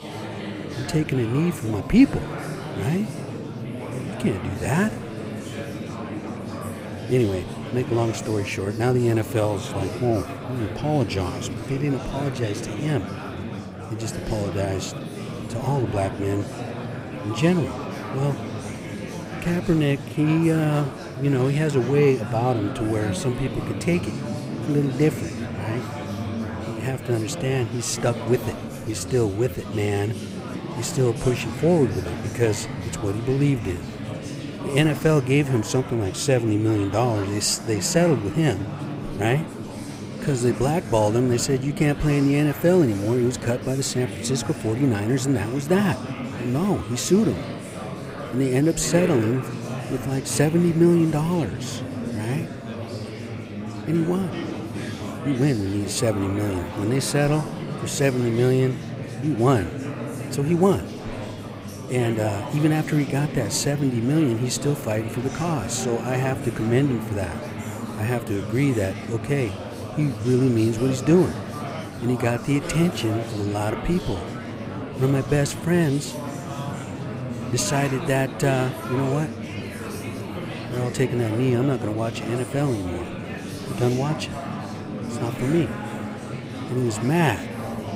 I'm taking a knee for my people, right? Well, you can't do that. Anyway, make a long story short. Now the NFL's like, Well, we apologize. But they didn't apologize to him. They just apologized to all the black men in general. Well, Kaepernick, he, uh, you know he has a way about him to where some people could take it a little different, right? But you have to understand he's stuck with it. He's still with it, man. He's still pushing forward with it because it's what he believed in. The NFL gave him something like seventy million dollars. They they settled with him, right? Cause they blackballed him. They said you can't play in the NFL anymore. He was cut by the San Francisco 49ers and that was that. Well, no, he sued him, and they end up settling. With like seventy million dollars, right? And he won. You win when you get seventy million. When they settle for seventy million, you won. So he won. And uh, even after he got that seventy million, he's still fighting for the cause. So I have to commend him for that. I have to agree that okay, he really means what he's doing, and he got the attention of a lot of people. One of my best friends decided that uh, you know what. They're all taking that knee. I'm not gonna watch NFL anymore. I'm done watching. It's not for me. And he was mad,